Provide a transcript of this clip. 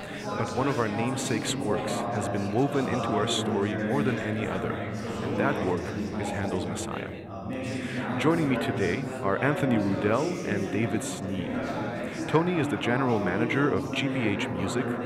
But one of our namesake's works has been woven into our story more than any other, and that work is Handel's Messiah. Joining me today are Anthony Rudell and David Sneed. Tony is the general manager of GBH Music,